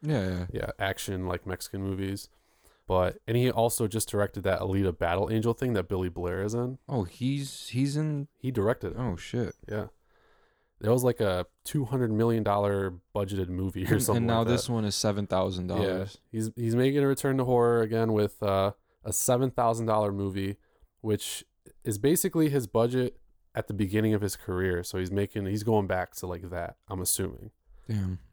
yeah yeah, yeah action like Mexican movies. But and he also just directed that Alita Battle Angel thing that Billy Blair is in. Oh, he's he's in he directed. It. Oh shit, yeah. It was like a two hundred million dollar budgeted movie, and, or something. And now like that. this one is seven thousand yeah. dollars. he's he's making a return to horror again with uh, a seven thousand dollar movie, which is basically his budget at the beginning of his career. So he's making he's going back to like that. I'm assuming. Damn.